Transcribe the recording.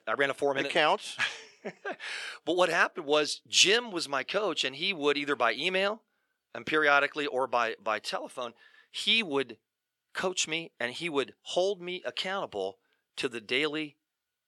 I ran a four-minute count. but what happened was Jim was my coach, and he would either by email and periodically or by by telephone, he would coach me and he would hold me accountable to the daily